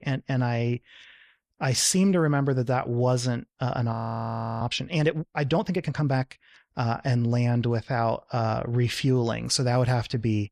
And, and I, I seem to remember that that wasn't uh, an option and it, I don't think it can come back. Uh, and land without uh, refueling, so that would have to be,